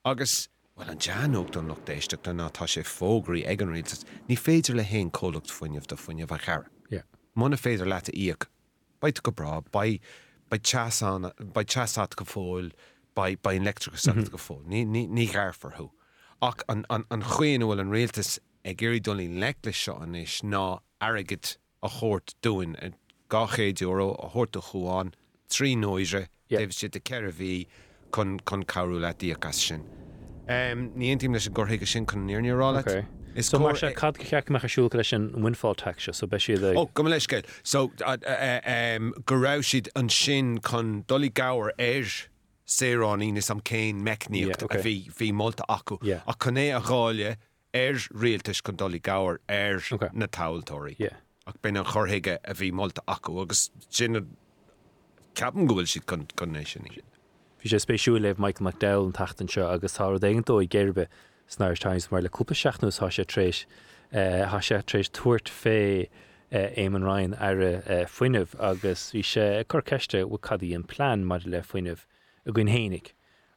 August well and Janok dun luck not to fogry egg and read ni fader la hane co looked funny of the funy of a car. Yeah. Mona Fader latte By to cabra by by chas on by chas at by by electric sock mm -hmm. ni ni ni for who an an an real this egiri dunni lekle shot is na e dyoro, an, yep. a hort doing a a hort to khuan three noise yep. the caravi con con carul occasion um ni intim gor higashin con near near all Is so Marsha cad gach ac mae'r siwl yn Winfall so beth sydd Oh, gwaith So, uh, uh, um, gyrwysid yn sy'n con doli gawr eich ...zeer heb een geen groot A met de vorm van de vorm van de vorm van de vorm van de vorm van de vorm van de vorm van de vorm van de vorm van de vorm van de vorm van de vorm van de vorm van de vorm van de vorm van de vorm van de vorm van de vorm van de vorm van de vorm van a gwin heinig